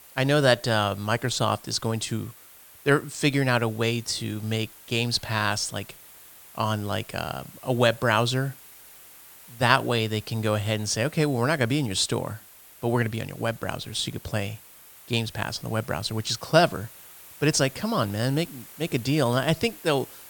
I know that uh Microsoft is going to they're figuring out a way to make Games Pass like. On like a, a web browser, that way they can go ahead and say, "Okay, well, we're not gonna be in your store, but we're gonna be on your web browser." So you could play Games Pass on the web browser, which is clever. But it's like, come on, man, make, make a deal. And I think they